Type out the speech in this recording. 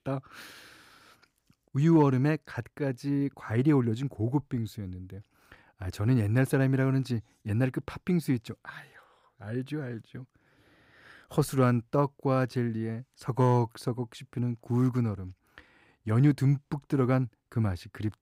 우유 얼음에 갓까지 과일이 올려진 고급 빙수였는데, 아, 저는 옛날 사람이라 그런지, 옛날 그 팥빙수 있죠. 아유, 알죠, 알죠. 허술한 떡과 젤리에 서걱서걱 씹히는 굵은 얼음. 연유 듬뿍 들어간 그 맛이